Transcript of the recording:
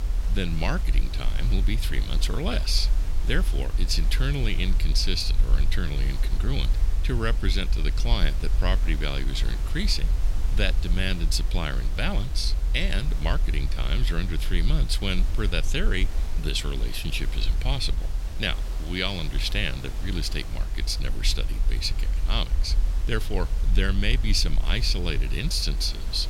then marketing time will be three months or less. Therefore, it's internally inconsistent or internally incongruent to represent to the client that property values are increasing, that demand and supply are in balance, and marketing times are under three months when, per the theory, this relationship is impossible. Now, we all understand that real estate markets never studied basic economics. Therefore, there may be some isolated instances